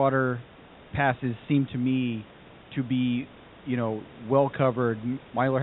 passes seem to me to be you know well covered Myler